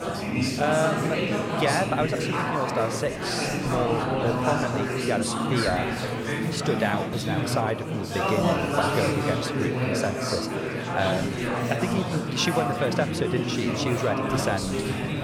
um, yeah, but I was actually thinking All Stars 6 more more prominently. Yara Sophia stood out as an outsider from the beginning by going against the group consensus. Um, I think even she won the first episode, didn't she? And she was ready to send